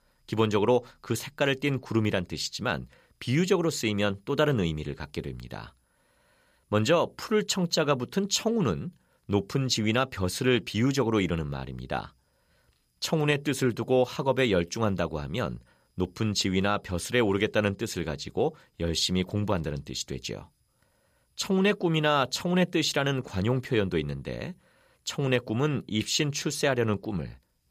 기본적으로 그 색깔을 띤 구름이란 뜻이지만 비유적으로 쓰이면 또 다른 의미를 갖게 됩니다. 먼저 푸를 청자가 붙은 청운은 높은 지위나 벼슬을 비유적으로 이르는 말입니다. 청운의 뜻을 두고 학업에 열중한다고 하면 높은 지위나 벼슬에 오르겠다는 뜻을 가지고 열심히 공부한다는 뜻이 되죠. 청운의 꿈이나 청운의 뜻이라는 관용 표현도 있는데 청운의 꿈은 입신출세하려는 꿈을